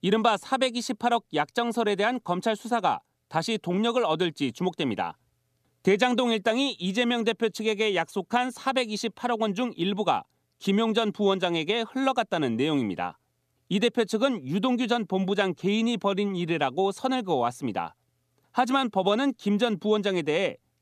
이른바 428억 약정설에 대한 검찰 수사가 다시 동력을 얻을지 주목됩니다. 대장동 일당이 이재명 대표 측에게 약속한 428억 원중 일부가 김영 전 부원장에게 흘러갔다는 내용입니다. 이 대표 측은 유동규 전 본부장 개인이 벌인 일이라고 선을 그어 왔습니다. 하지만 법원은 김전 부원장에 대해